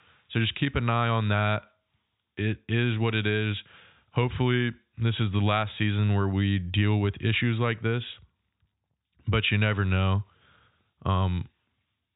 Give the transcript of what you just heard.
so just keep an eye on that it is what it is hopefully this is the last season where we deal with issues like this but you never know um,